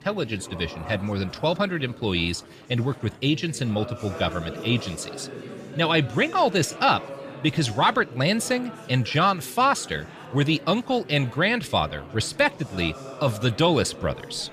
division had more than 1,200 employees and worked with agents in multiple government agencies. Now, I bring all this up because Robert Lansing and John Foster were the uncle and grandfather, respectively, of the Dulles brothers,